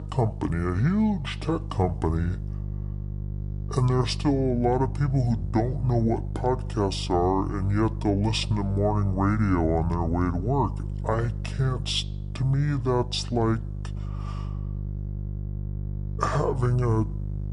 company, a huge tech company and there's still a lot of people who don't know what podcasts are and yet they'll listen to morning radio on their way to work i can't to me that's like having a